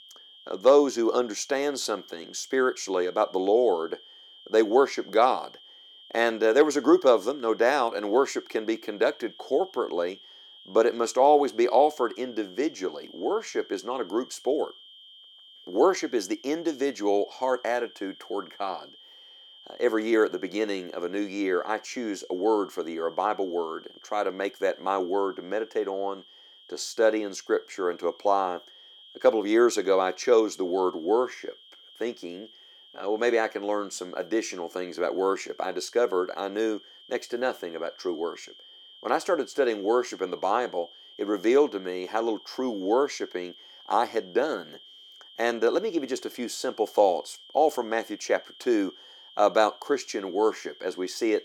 Those who understand something spiritually about the Lord, they worship God. And uh, there was a group of them, no doubt, and worship can be conducted corporately, but it must always be offered individually. Worship is not a group sport. Worship is the individual heart attitude toward God. Uh, every year at the beginning of a new year, I choose a word for the year, a Bible word, and try to make that my word to meditate on, to study in Scripture, and to apply. A couple of years ago, I chose the word worship, thinking, uh, well, maybe I can learn some additional things about worship. I discovered I knew next to nothing about true worship. When I started studying worship in the Bible, it revealed to me how little true worshiping I had done. And uh, let me give you just a few simple thoughts, all from Matthew chapter 2, uh, about Christian worship as we see it